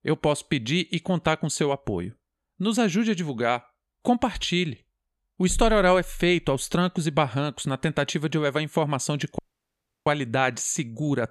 eu posso pedir e contar com seu apoio. nos ajude a divulgar, compartilhe. O História Oral é feito aos trancos e barrancos na tentativa de levar informação de qualidade segura,